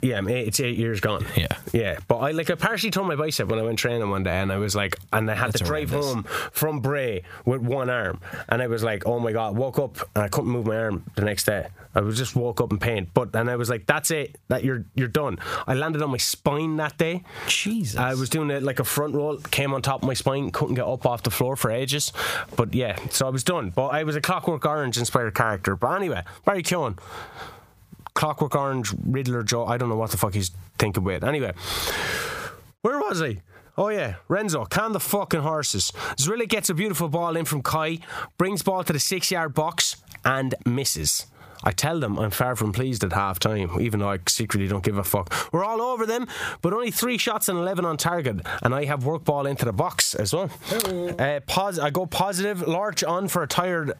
Yeah, it's eight years gone. Yeah, yeah, but I like I partially tore my bicep when I went training one day and I was like, and I had that's to drive right, home from Bray with one arm. And I was like, "Oh my God!" I woke up and I couldn't move my arm. The next day, I was just woke up in pain. But and I was like, "That's it. That you're you're done." I landed on my spine that day. Jesus! I was doing it like a front roll. Came on top of my spine. Couldn't get up off the floor for ages. But yeah, so I was done. But I was a Clockwork Orange inspired character. But anyway, Barry killing Clockwork Orange Riddler Joe. I don't know what the fuck he's thinking with. Anyway, where was he? Oh yeah, Renzo. Can the fucking horses? really gets a beautiful ball in from Kai. Brings ball to the six yard box and misses. I tell them I'm far from pleased at half time even though I secretly don't give a fuck. We're all over them, but only three shots and eleven on target. And I have work ball into the box as well. Uh, pos- I go positive. Larch on for a tired